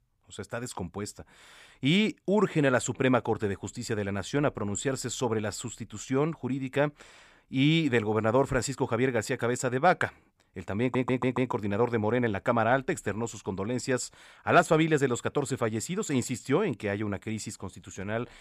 o sea, está descompuesta. Y urgen a la Suprema Corte de Justicia de la Nación a pronunciarse sobre la sustitución jurídica y del gobernador Francisco Javier García Cabeza de Vaca. El también coordinador de Morena en la Cámara Alta externó sus condolencias a las familias de los 14 fallecidos e insistió en que haya una crisis constitucional